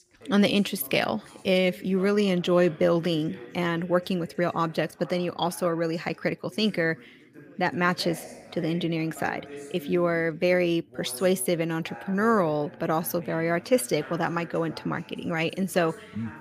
on the interest scale if you really enjoy building and working with real objects but then you also are really high critical thinker that matches to the engineering side if you're very persuasive and entrepreneurial but also very artistic well that might go into marketing right and so